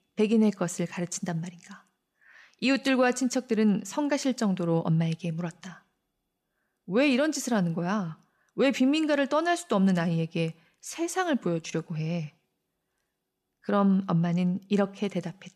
백인의 것을 가르친단 말인가. 이웃들과 친척들은 성가실 정도로 엄마에게 물었다. 왜 이런 짓을 하는 거야? 왜 빈민가를 떠날 수도 없는 아이에게 세상을 보여주려고 해? 그럼 엄마는 이렇게